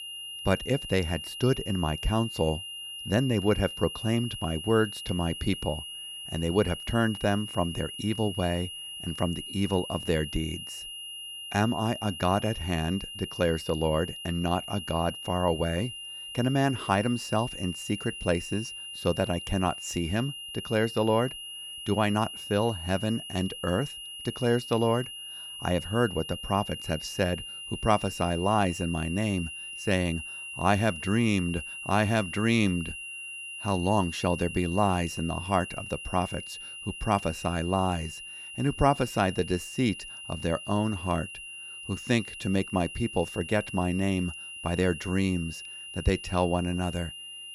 But if they had stood in my counsel, then they would have proclaimed my words to my people, and they would have turned them from their evil way, and from the evil of their deeds. Am I a God at hand, declares the Lord, and not a God far away? Can a man hide himself in secret places, so that I cannot see him, declares the Lord? Do I not fill heaven and earth, declares the Lord? I have heard what the prophets have said, who prophesy lies in my name, saying, I have dreamed, I have dreamed. How long shall there be lies in the heart of the prophets who prophesy lies, and who prophesy the deceit of their own heart, who think to make my people forget my name by their dreams that they tell one another,